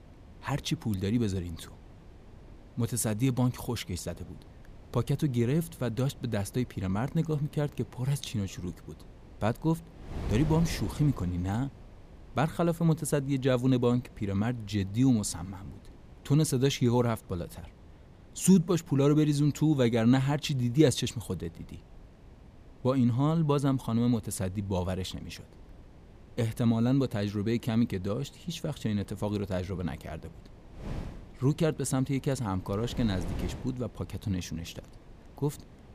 هر چی پول داری بذارین تو. متصدی بانک خوشگش زده بود. پاکت رو گرفت و داشت به دستای پیرمرد نگاه میکرد که پر از چین و چروک بود. بعد گفت: داری با هم شوخی میکنی نه؟ برخلاف متصدی جوون بانک پیرمرد جدی و مصمم بود تون صداش یهو رفت بالاتر سود باش پولا رو بریزون تو وگرنه هر چی دیدی از چشم خودت دیدی با این حال بازم خانم متصدی باورش نمیشد. احتمالا با تجربه کمی که داشت هیچ وقت چنین اتفاقی رو تجربه نکرده بود رو کرد به سمت یکی از همکاراش که نزدیکش بود و پاکت نشونش داد گفت